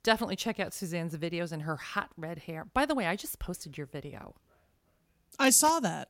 definitely check out suzanne's videos and her hot red hair by the way i just posted your video i saw that